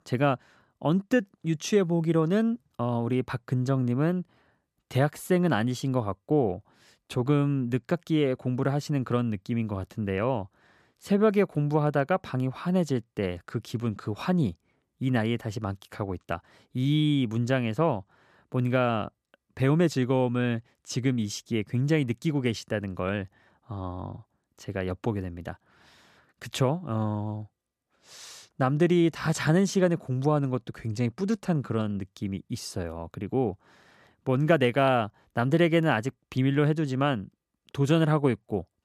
제가 언뜻 유추해보기로는 어, 우리 박근정님은 대학생은 아니신 것 같고 조금 늦깎이에 공부를 하시는 그런 느낌인 것 같은데요 새벽에 공부하다가 방이 환해질 때그 기분 그 환희 이 나이에 다시 만끽하고 있다 이 문장에서 뭔가 배움의 즐거움을 지금 이 시기에 굉장히 느끼고 계시다는 걸 어, 제가 엿보게 됩니다 그쵸 어, 남들이 다 자는 시간에 공부하는 것도 굉장히 뿌듯한 그런 느낌이 있어요 그리고 뭔가 내가 남들에게는 아직 비밀로 해두지만 도전을 하고 있고